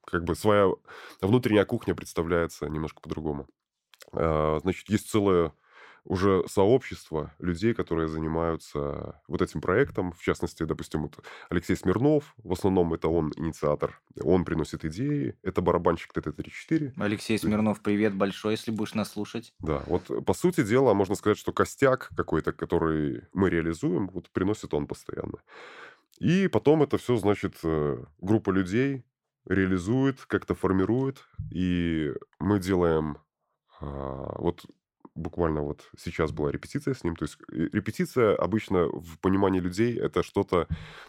как бы своя внутренняя кухня представляется немножко по-другому. Значит, есть целая уже сообщество людей, которые занимаются вот этим проектом. В частности, допустим, вот Алексей Смирнов. В основном это он инициатор. Он приносит идеи. Это барабанщик ТТ-34. Алексей Смирнов, Ты... привет большой, если будешь нас слушать. Да, вот по сути дела, можно сказать, что костяк какой-то, который мы реализуем, вот приносит он постоянно. И потом это все, значит, группа людей реализует, как-то формирует. И мы делаем... Вот буквально вот сейчас была репетиция с ним то есть репетиция обычно в понимании людей это что-то